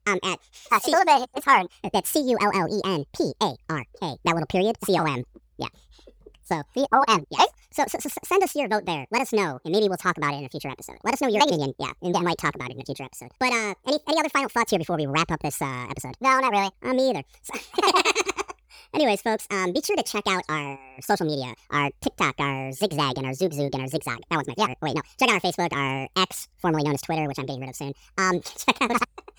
Um. At, uh, C- it's a little bit, it's hard. That's C U L L E N P A R K, that little period. C O M. Yeah. So. C O M. Yes. Okay. So, so, so send us your vote there let us know and maybe we'll talk about it in a future episode let us know your Thank opinion you. yeah and yeah. We might talk about it in a future episode but uh any any other final thoughts here before we wrap up this uh episode no not really uh, me either so- anyways folks um be sure to check out our Social media, our TikTok, our Zigzag, and our zugzug zug and our Zigzag. That one's my yeah. favorite. Oh, wait, no. Check out our Facebook, our X, formerly known as Twitter, which I'm getting rid of soon. Um, check out.